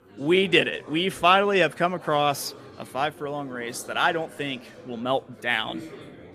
We did it! We finally have come across a five furlong race that I don't think will melt down.